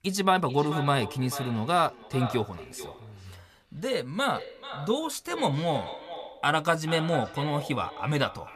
番やっぱゴルフ前気にするのが天気予報なんですよ。で、まあ、どうしてももう、あらかじめもうこの日は雨だと、